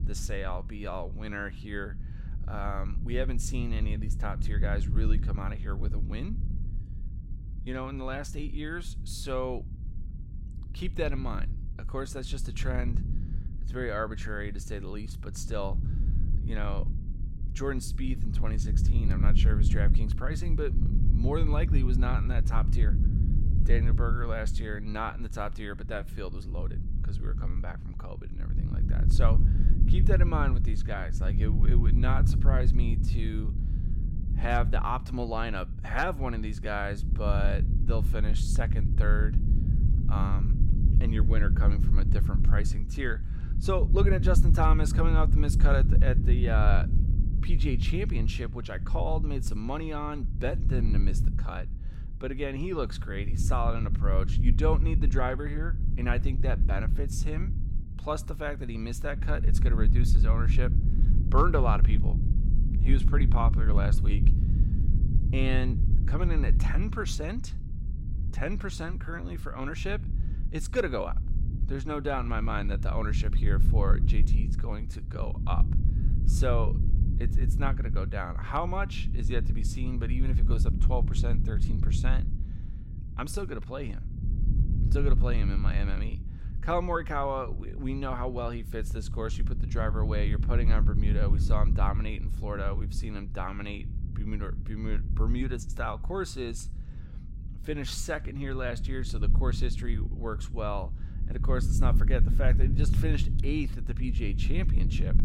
the say i'll be all winner here um, we haven't seen any of these top tier guys really come out of here with a win. You know, in the last eight years, so keep that in mind. Of course, that's just a trend. It's very arbitrary to say the least, but still, you know, Jordan Spieth in 2016. I'm not sure if it's DraftKings pricing, but more than likely, was not in that top tier. Daniel Berger last year, not in the top tier, but that field was loaded because we were coming back from COVID and everything like that. So keep that in mind with these guys. Like, it, it would not surprise me to have the optimal lineup have one of these guys but they'll finish second third um, and your winner coming from a different pricing tier so looking at justin thomas coming off the miss cut at the, at the uh pga championship which i called made some money on bet them to miss the cut but again he looks great he's solid in approach you don't need the driver here and i think that benefits him plus the fact that he missed that cut it's going to reduce his ownership burned a lot of people he was pretty popular last week. And coming in at 10%, 10% currently for ownership, it's gonna go up. There's no doubt in my mind that the ownership here for JT is going to go up. So it's it's not gonna go down. How much is yet to be seen? But even if it goes up 12%, 13%, I'm still gonna play him. Still going to play him in my MME. Kyle Morikawa, we, we know how well he fits this course. You put the driver away. You're putting on Bermuda. We saw him dominate in Florida. We've seen him dominate Bermuda, Bermuda-style courses. Finished second here last year, so the course history works well. And, of course, let's not forget the fact that he just finished eighth at the PGA Championship.